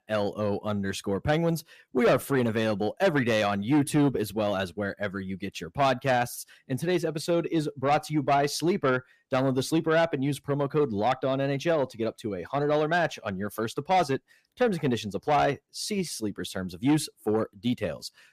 l-o underscore penguins we are free and available every day on youtube as well as wherever you get your podcasts and today's episode is brought to you by sleeper download the sleeper app and use promo code locked nhl to get up to a hundred dollar match on your first deposit terms and conditions apply see sleeper's terms of use for details